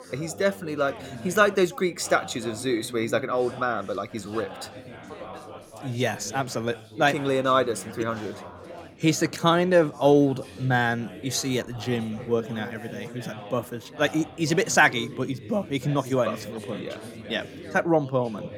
He's definitely like, he's like those Greek statues of Zeus where he's like an old man, but like he's ripped. Yes, absolutely. Like, King Leonidas in like, 300. He's the kind of old man you see at the gym working out every day who's like buffers. Like he, he's a bit saggy, but he's buff. He can knock he's you buff, out in a single punch. Yeah. Yeah. It's like Ron Perlman.